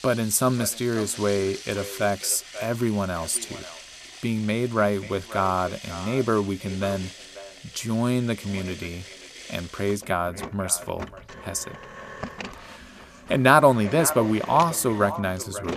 but in some mysterious way, it affects everyone else too. Being made right with God and neighbor, we can then join the community and praise God's merciful Hesed. And not only this, but we also recognize as